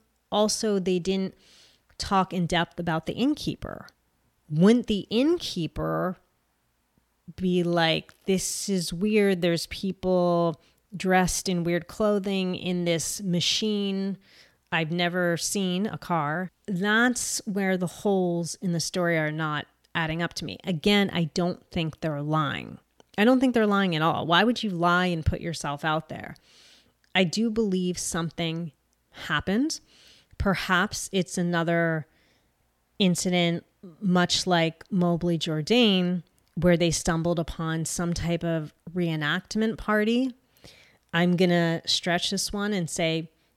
Also, they didn't talk in depth about the innkeeper. Wouldn't the innkeeper be like, This is weird. There's people dressed in weird clothing in this machine. I've never seen a car. That's where the holes in the story are not adding up to me. Again, I don't think they're lying. I don't think they're lying at all. Why would you lie and put yourself out there? I do believe something happened. Perhaps it's another incident, much like Mobley Jourdain, where they stumbled upon some type of reenactment party. I'm going to stretch this one and say